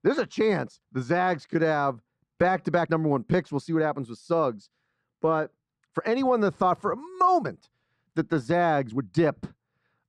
there's a chance the Zags could have back-to-back number one picks. We'll see what happens with Suggs. But for anyone that thought for a moment... That the Zags would dip.